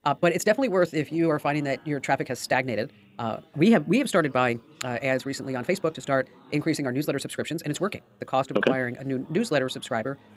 Uh, but it's definitely worth if you are finding that your traffic has stagnated. Uh, we have we have started buying uh, ads recently on Facebook to start increasing our newsletter subscriptions and it's working. The cost of okay. acquiring a new newsletter subscriber